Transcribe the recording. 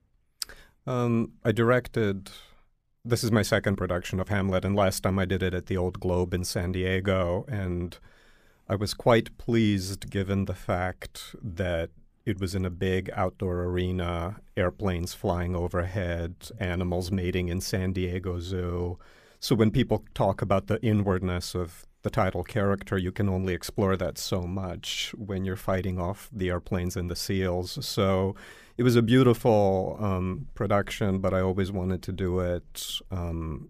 i directed this is my second production of hamlet and last time i did it at the old globe in san diego and i was quite pleased given the fact that it was in a big outdoor arena, airplanes flying overhead, animals mating in san diego zoo. so when people talk about the inwardness of the title character, you can only explore that so much when you're fighting off the airplanes and the seals. so it was a beautiful um, production, but i always wanted to do it um,